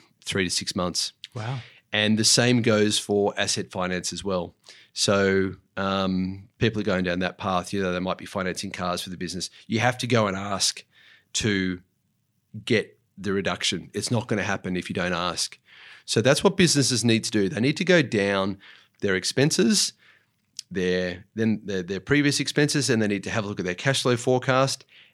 3 to 6 months wow and the same goes for asset finance as well. So um, people are going down that path. You know, they might be financing cars for the business. You have to go and ask to get the reduction. It's not going to happen if you don't ask. So that's what businesses need to do. They need to go down their expenses, their then their, their previous expenses, and they need to have a look at their cash flow forecast